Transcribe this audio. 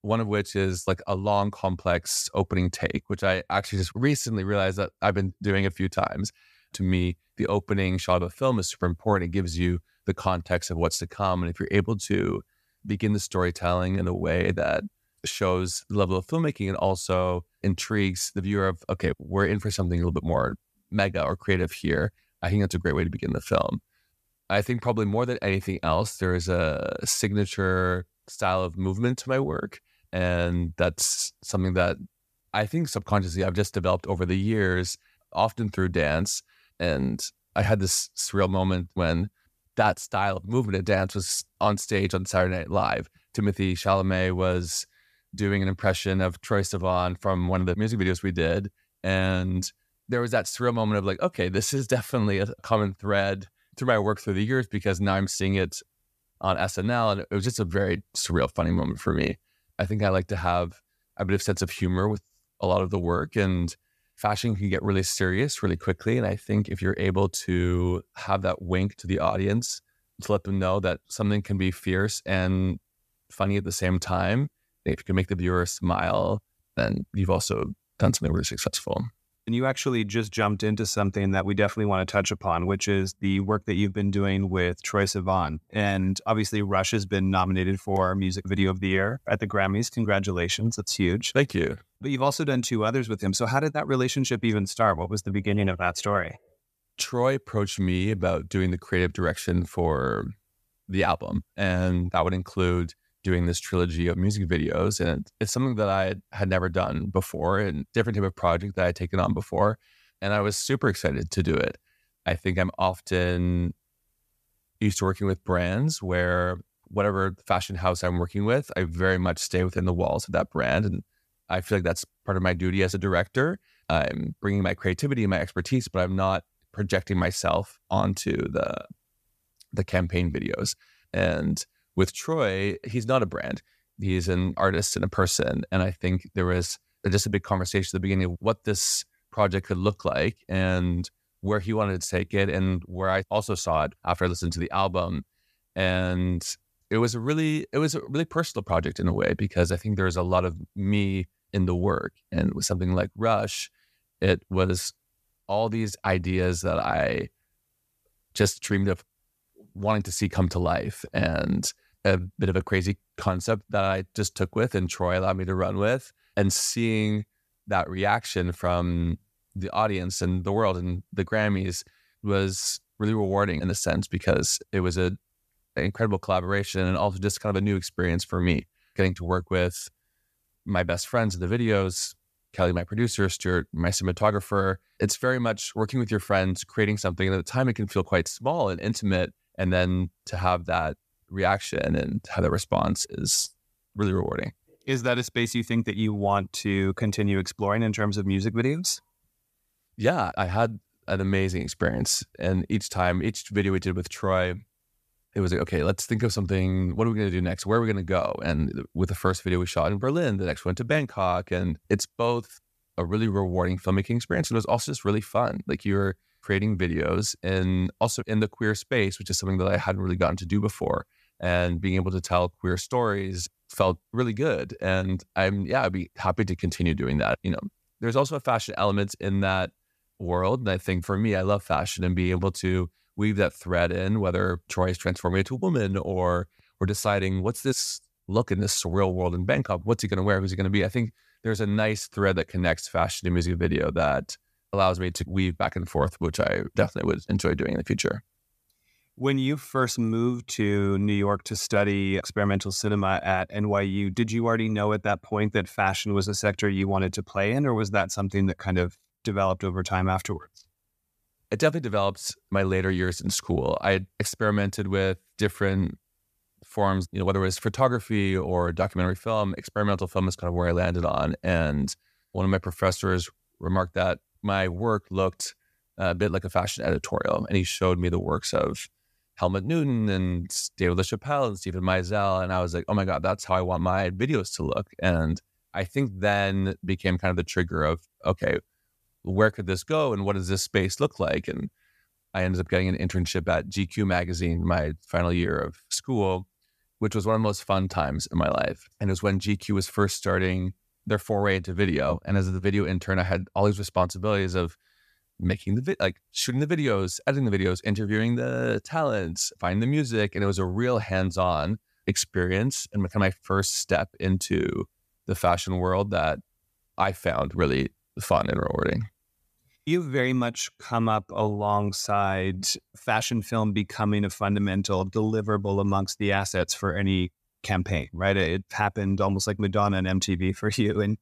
one of which is like a long, complex opening take, which I actually just recently realized that I've been doing a few times. To me, the opening shot of a film is super important. It gives you the context of what's to come. And if you're able to begin the storytelling in a way that Shows the level of filmmaking and also intrigues the viewer of, okay, we're in for something a little bit more mega or creative here. I think that's a great way to begin the film. I think, probably more than anything else, there is a signature style of movement to my work. And that's something that I think subconsciously I've just developed over the years, often through dance. And I had this surreal moment when that style of movement and dance was on stage on Saturday Night Live. Timothy Chalamet was doing an impression of troy savon from one of the music videos we did and there was that surreal moment of like okay this is definitely a common thread through my work through the years because now i'm seeing it on snl and it was just a very surreal funny moment for me i think i like to have a bit of sense of humor with a lot of the work and fashion can get really serious really quickly and i think if you're able to have that wink to the audience to let them know that something can be fierce and funny at the same time if you can make the viewer smile, then you've also done something really successful. And you actually just jumped into something that we definitely want to touch upon, which is the work that you've been doing with Troy Sivan. And obviously, Rush has been nominated for Music Video of the Year at the Grammys. Congratulations. That's huge. Thank you. But you've also done two others with him. So, how did that relationship even start? What was the beginning of that story? Troy approached me about doing the creative direction for the album. And that would include doing this trilogy of music videos and it's something that i had never done before and different type of project that i had taken on before and i was super excited to do it i think i'm often used to working with brands where whatever fashion house i'm working with i very much stay within the walls of that brand and i feel like that's part of my duty as a director i'm bringing my creativity and my expertise but i'm not projecting myself onto the the campaign videos and with troy he's not a brand he's an artist and a person and i think there was just a big conversation at the beginning of what this project could look like and where he wanted to take it and where i also saw it after i listened to the album and it was a really it was a really personal project in a way because i think there's a lot of me in the work and with something like rush it was all these ideas that i just dreamed of Wanting to see come to life and a bit of a crazy concept that I just took with, and Troy allowed me to run with. And seeing that reaction from the audience and the world and the Grammys was really rewarding in a sense because it was an incredible collaboration and also just kind of a new experience for me. Getting to work with my best friends in the videos, Kelly, my producer, Stuart, my cinematographer. It's very much working with your friends, creating something. And at the time, it can feel quite small and intimate. And then to have that reaction and to have that response is really rewarding. Is that a space you think that you want to continue exploring in terms of music videos? Yeah, I had an amazing experience. And each time, each video we did with Troy, it was like, okay, let's think of something. What are we going to do next? Where are we going to go? And with the first video we shot in Berlin, the next one to Bangkok. And it's both a really rewarding filmmaking experience. And it was also just really fun. Like you're creating videos and also in the queer space which is something that i hadn't really gotten to do before and being able to tell queer stories felt really good and i'm yeah i'd be happy to continue doing that you know there's also a fashion element in that world and i think for me i love fashion and being able to weave that thread in whether troy is transforming into a woman or we're deciding what's this look in this surreal world in bangkok what's he going to wear who's he going to be i think there's a nice thread that connects fashion to music video that allows me to weave back and forth which i definitely would enjoy doing in the future when you first moved to new york to study experimental cinema at nyu did you already know at that point that fashion was a sector you wanted to play in or was that something that kind of developed over time afterwards it definitely developed my later years in school i had experimented with different forms you know whether it was photography or documentary film experimental film is kind of where i landed on and one of my professors remarked that my work looked a bit like a fashion editorial and he showed me the works of helmut newton and david lachapelle and stephen meisel and i was like oh my god that's how i want my videos to look and i think then became kind of the trigger of okay where could this go and what does this space look like and i ended up getting an internship at gq magazine my final year of school which was one of the most fun times in my life and it was when gq was first starting their foray into video, and as the video intern, I had all these responsibilities of making the vi- like shooting the videos, editing the videos, interviewing the talents, finding the music, and it was a real hands-on experience and kind of my first step into the fashion world that I found really fun and rewarding. you very much come up alongside fashion film becoming a fundamental deliverable amongst the assets for any campaign right it happened almost like madonna and mtv for you and